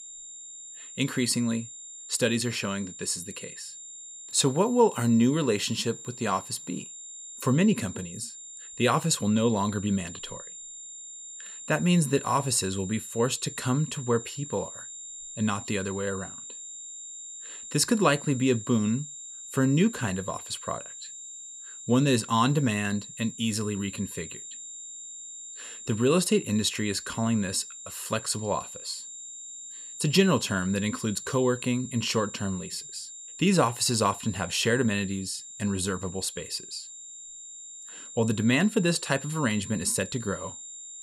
Increasingly, studies are showing that this is the case. So, what will our new relationship with the office be? For many companies, the office will no longer be mandatory. That means that offices will be forced to come to where people are and not the other way around. This could likely be a boon for a new kind of office product, one that is on demand and easily reconfigured. The real estate industry is calling this a flexible office. It's a general term that includes co working and short term leases. These offices often have shared amenities and reservable spaces. While the demand for this type of arrangement is set to grow,